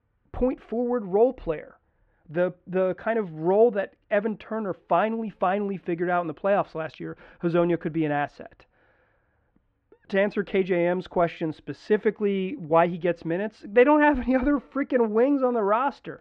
point forward role player. The the kind of role that Evan Turner finally, finally figured out in the playoffs last year. Hazonia could be an asset. To answer KJM's question specifically, why he gets minutes, they don't have any other freaking wings on the roster.